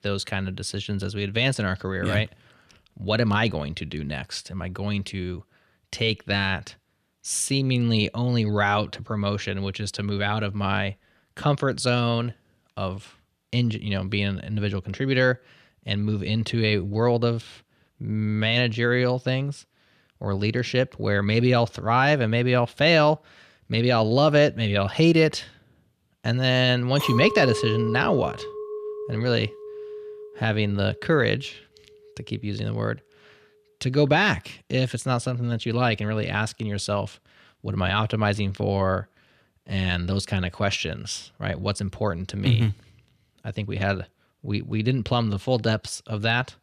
those kind of decisions as we advance in our career, yeah. right? What am I going to do next? Am I going to take that seemingly only route to promotion, which is to move out of my comfort zone of in, you know being an individual contributor and move into a world of managerial things or leadership, where maybe I'll thrive and maybe I'll fail, maybe I'll love it, maybe I'll hate it and then once you make that decision now what and really having the courage to keep using the word to go back if it's not something that you like and really asking yourself what am i optimizing for and those kind of questions right what's important to me mm-hmm. i think we had we, we didn't plumb the full depths of that